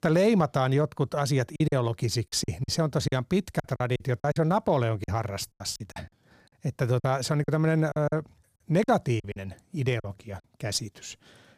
leimataan jotkut asiat ideologisiksi, niin se on tosiaan pitkä traditio, tai se on Napoleonkin harrastaa sitä että tuota, se on niin äh, negatiivinen ideologia-käsitys